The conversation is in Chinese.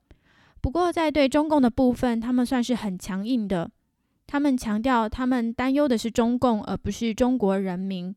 。不过在对中共的部分，他们算是很强硬的。他们强调，他们担忧的是中共，而不是中国人民